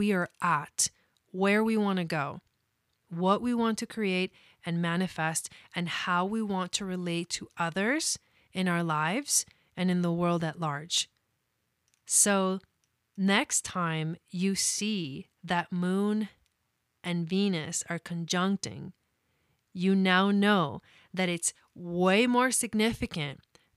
are at where we want to go what we want to create and manifest and how we want to relate to others in our lives and in the world at large so next time you see that moon and venus are conjuncting you now know that it's way more significant